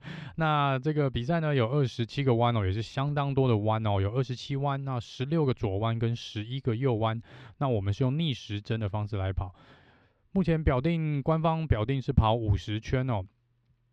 。那这个比赛呢有二十七个弯哦，也是相当多的弯哦，有二十七弯。那十六个左弯跟十一个右弯。那我们是用逆时针的方式来跑。目前表定官方表定是跑五十圈哦